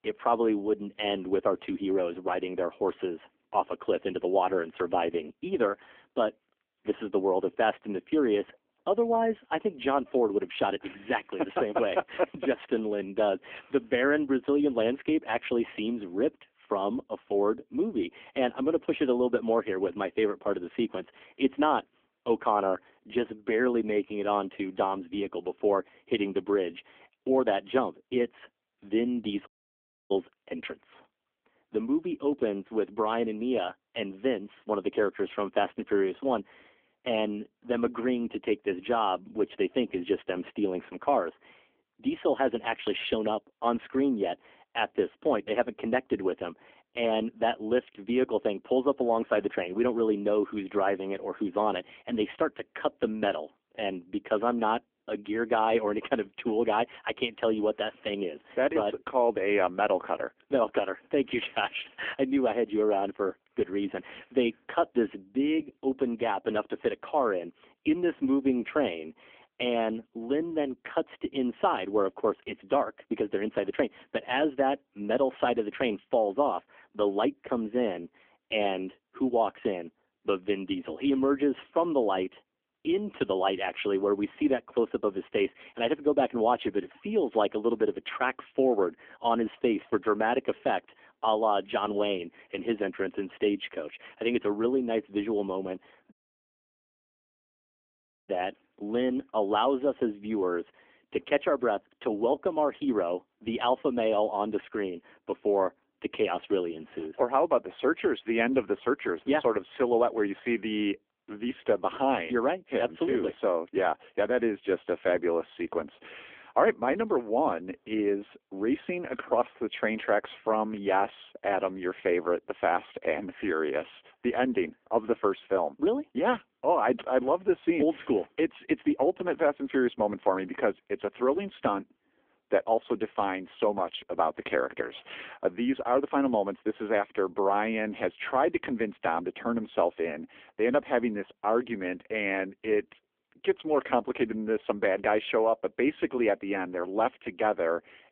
it probably wouldn't end with our two heroes riding their horses off a cliff into the water and surviving either. But this is the world of Fast and the Furious. Otherwise, I think John Ford would have shot it exactly the same way Justin Lin does. The barren Brazilian landscape actually seems ripped from a Ford movie. And I'm going to push it a little bit more here with my favorite part of the sequence. It's not. O'Connor just barely making it onto Dom's vehicle before hitting the bridge or that jump. It's Vin Diesel's entrance. The movie opens with Brian and Mia and Vince, one of the characters from Fast and Furious One, and them agreeing to take this job, which they think is just them stealing some cars. Diesel hasn't actually shown up on screen yet. At this point, they haven't connected with him. And that lift vehicle thing pulls up alongside the train. We don't really know who's driving it or who's on it. And they start to cut the metal. And because I'm not a gear guy or any kind of tool guy, I can't tell you what that thing is. That but is called a uh, metal cutter. Metal cutter. Thank you, Josh. I knew I had you around for good reason. They cut this big open gap enough to fit a car in, in this moving train. And Lynn then cuts to inside, where of course it's dark because they're inside the train. But as that metal side of the train falls off, the light comes in, and who walks in but Vin Diesel? He emerges from the light into the light, actually, where we see that close up of his face. And I'd have to go back and watch it, but it feels like a little bit of a track forward on his face for dramatic effect, a la John Wayne and his entrance in Stagecoach. I think it's a really nice visual moment that Lynn allows us as viewers. To catch our breath, to welcome our hero, the alpha male, onto screen before the chaos really ensues. Or how about the searchers? The end of the searchers, the yeah. sort of silhouette where you see the vista behind. You're right, him absolutely. Too. So yeah, yeah, that is just a fabulous sequence. All right, my number 1 is racing across the train tracks from yes, Adam, your favorite, The Fast and the Furious, the ending of the first film. Really? Yeah. Oh, I, I love this scene. Old school. It's it's the ultimate Fast and Furious moment for me because it's a thrilling stunt that also defines so much about the characters. Uh, these are the final moments. This is after Brian has tried to convince Dom to turn himself in. They end up having this argument and it gets more complicated than this, some bad guys show up, but basically at the end they're left together